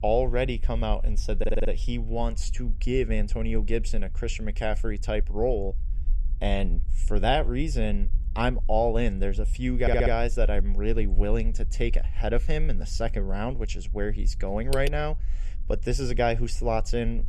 already come out and said that he wants to give Antonio Gibson a Christian McCaffrey type role. And for that reason, I'm all in. There's a few guys that I'm really willing to take ahead of him in the second round, which is where he's going right now. But this is a guy who slots in